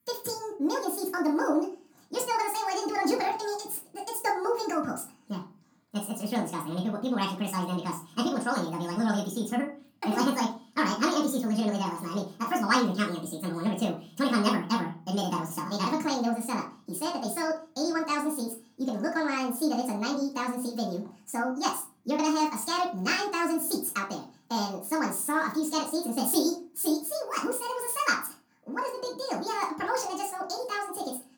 15 million seats on the moon, you're still gonna say, well, they didn't do it on Jupiter. I mean, it's, it's the moving goalpost. Yeah. It's, it's, it's really disgusting. I mean, people, people were actually criticizing them because, and people were trolling AEW, like, look at all the empty seats. Her, it's, like, it's like, all right, how many empty seats were legitimately there last night? I mean, uh, first of all, why are you even counting the empty seats? Number one. Number two, Tony Khan never, ever admitted that it was a sellout. They never claimed it was a sellout. He said that they sold 81,000 seats you can look online and see that it's a 90000 seat venue so yes you're gonna have a scattered 9000 seats out there and someone saw a few scattered seats and said see see see what who said it was a sellout what is the big deal you had a, a promotion that just sold 80000 tickets